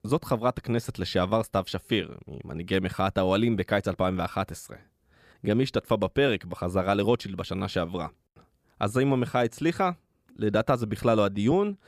זאת חברת הכנסת לשעבר סתיו שפיר, ממנהיגי מחאת האוהלים בקיץ 2011. גם היא השתתפה בפרק בחזרה לרוטשילד בשנה שעברה. אז האם המחאה הצליחה? לדעתה זה בכלל לא הדיון,